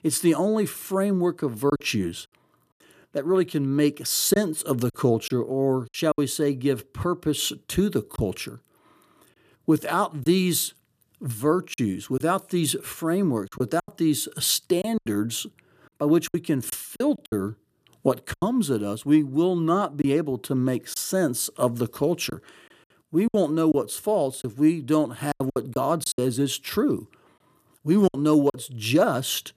it's the only framework of virtues that really can make sense of the culture or shall we say give purpose to the culture without these virtues without these frameworks without these standards by which we can filter what comes at us, we will not be able to make sense of the culture. We won't know what's false if we don't have what God says is true. We won't know what's just